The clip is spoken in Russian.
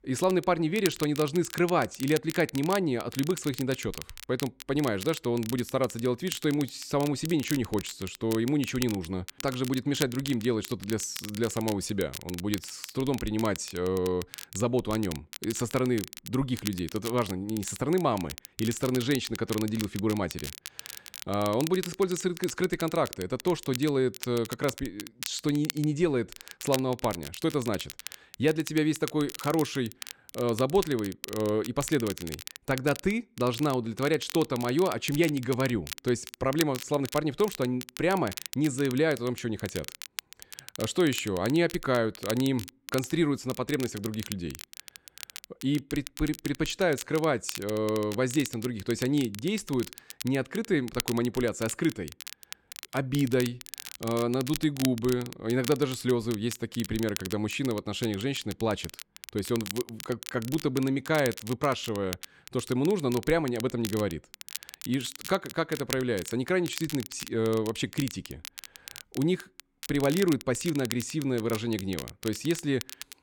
И славные парни верят, что они должны скрывать или отвлекать внимание от любых своих недочетов. Поэтому понимаешь, да, что он будет стараться делать вид, что ему самому себе ничего не хочется, что ему ничего не нужно. Также будет мешать другим делать что-то для, для самого себя. Он будет с трудом принимать э, заботу о нем И со стороны других людей. Это важно, не со стороны мамы или со стороны женщины, которая наделил фигурой матери. Он будет использовать скрытые контракты. Это то, что делает, как раз, что и не делает славного парня. Что это значит? Я для тебя весь такой хороший, заботливый и последовательный. Тогда ты должна удовлетворять что-то мое, о чем я не говорю. То есть проблема славных парней в том, что они прямо не заявляют о том, что они хотят. Что еще? Они опекают, они концентрируются на потребностях других людей. И предпочитают скрывать воздействие на других. То есть они действуют не открытой такой манипуляцией, а скрытой обидой, надутые губы, иногда даже слезы есть такие примеры, когда мужчина в отношениях женщины плачет. То есть он как будто бы намекает, выпрашивая то, что ему нужно, но прямо об этом не говорит. И как, как это проявляется? Они крайне чувствительны вообще к критике. У них превалирует пассивно-агрессивное выражение гнева. То есть, если